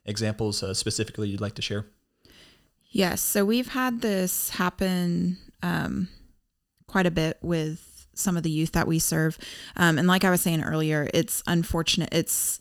examples uh, specifically you'd like to share? Yes. So we've had this happen um, quite a bit with some of the youth that we serve um, and like i was saying earlier it's unfortunate it's